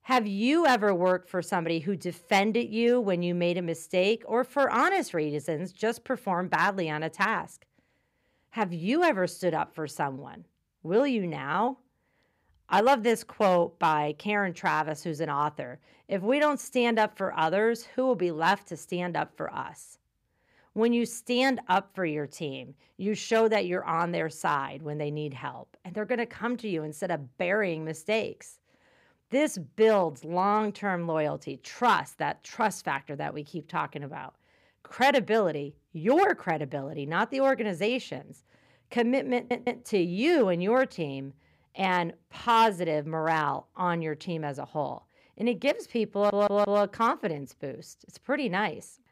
Have you ever worked for somebody who defended you when you made a mistake or for honest reasons just performed badly on a task? Have you ever stood up for someone? Will you now? I love this quote by Karen Travis, who's an author. If we don't stand up for others, who will be left to stand up for us? When you stand up for your team, you show that you're on their side when they need help and they're going to come to you instead of burying mistakes. This builds long term loyalty, trust, that trust factor that we keep talking about, credibility, your credibility, not the organization's, commitment to you and your team, and positive morale on your team as a whole. And it gives people a confidence boost. It's pretty nice.